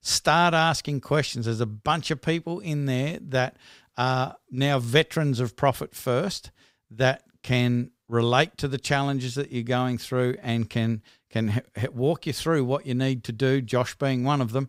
start asking questions. There's a bunch of people in there that are now veterans of profit first that can relate to the challenges that you're going through and can. And h- walk you through what you need to do, Josh being one of them,